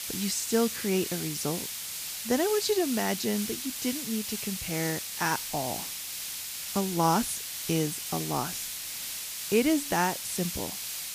But you still create a result. Then I want you to imagine that you didn't need to compare at all. A loss is a loss. It is that simple.